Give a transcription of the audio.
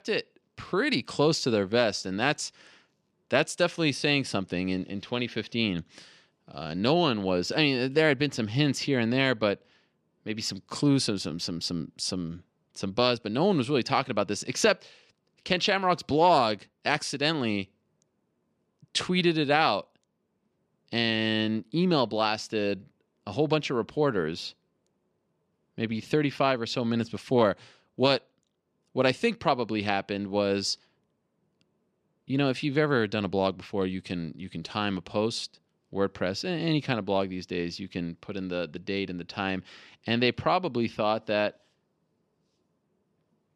it pretty close to their vest. And that's that's definitely saying something in, in 2015. Uh, no one was i mean there had been some hints here and there but maybe some clues or some some some some some buzz but no one was really talking about this except ken shamrock's blog accidentally tweeted it out and email blasted a whole bunch of reporters maybe 35 or so minutes before what what i think probably happened was you know if you've ever done a blog before you can you can time a post wordpress any kind of blog these days you can put in the the date and the time and they probably thought that